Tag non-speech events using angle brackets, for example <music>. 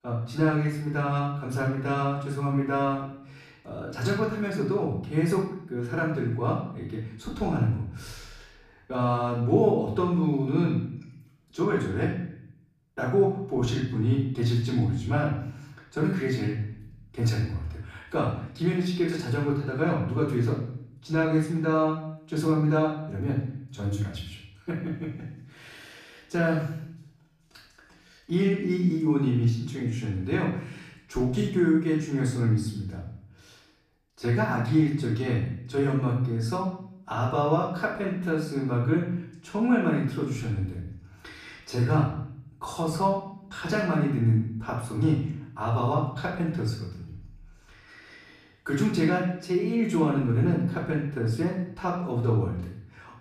아, 지나가겠습니다. 감사합니다. 죄송합니다. 아, 자전거 타면서도 계속 그 사람들과 이렇게 소통하는 거. 아, 뭐 어떤 분은 저왜 저래?라고 보실 분이 계실지 모르지만, 저는 그게 제일 괜찮은 것 같아요. 그러니까 김연희 씨께서 자전거 타다가요, 누가 뒤에서 지나가겠습니다. 죄송합니다. 이러면 전주를 하십시오. <laughs> 자1225 님이 신청해 주셨는데요 조기교육의 중요성을 믿습니다 제가 아기일 적에 저희 엄마께서 아바와 카펜터스 음악을 정말 많이 틀어 주셨는데 제가 커서 가장 많이 듣는 팝송이 아바와 카펜터스거든요 그중 제가 제일 좋아하는 노래는 카펜터스의 탑 오브 더 월드